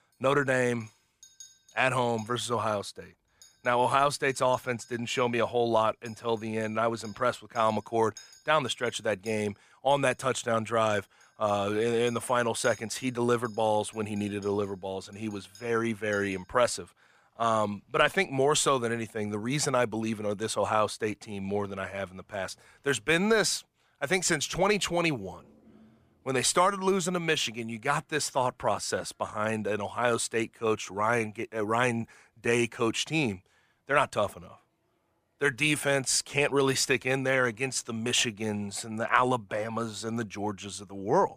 Notre Dame at home versus Ohio State. Now, Ohio State's offense didn't show me a whole lot until the end. I was impressed with Kyle McCord down the stretch of that game, on that touchdown drive uh, in, in the final seconds. He delivered balls when he needed to deliver balls, and he was very, very impressive. Um, but i think more so than anything the reason i believe in uh, this ohio state team more than i have in the past there's been this i think since 2021 when they started losing to michigan you got this thought process behind an ohio state coach ryan, ryan day coach team they're not tough enough their defense can't really stick in there against the michigans and the alabamas and the georgias of the